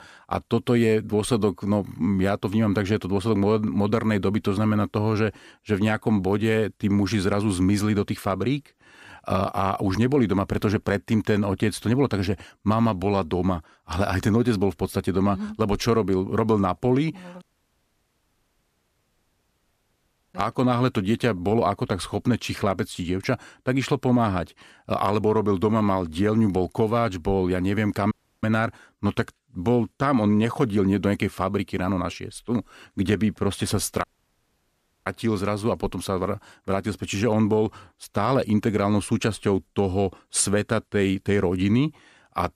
a toto je dôsledok, no ja to vnímam tak, že je to dôsledok modernej doby, to znamená toho, že, že v nejakom bode tí muži zrazu zmizli do tých fabrík a, a už neboli doma, pretože predtým ten otec to nebolo tak, že mama bola doma, ale aj ten otec bol v podstate doma, mm. lebo čo robil? Robil na poli a ako náhle to dieťa bolo ako tak schopné, či chlápec či dievča, tak išlo pomáhať. Alebo robil doma, mal dielňu, bol kováč, bol ja neviem kamenár. no tak bol tam, on nechodil nie do nejakej fabriky ráno na šiestu, kde by proste sa stratil zrazu a potom sa vrátil späť. Čiže on bol stále integrálnou súčasťou toho sveta tej, tej rodiny a